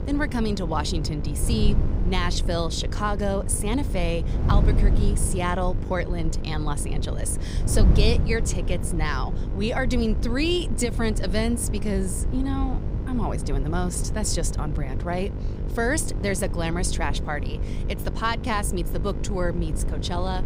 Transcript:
Then we're coming to Washington, DC, Nashville, Chicago, Santa Fe, Albuquerque, Seattle, Portland, and Los Angeles. So get your tickets now. We are doing three different events because, you know, I'm always doing the most. That's just on brand, right? First, there's a Glamorous Trash Party. It's the podcast meets the book tour meets Coachella,